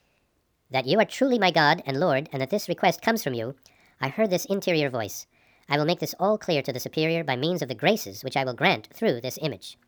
that you are truly my God and Lord and that this request comes from you, I heard this interior voice I will make this all clear to the superior by means of the graces which I will grant through this image.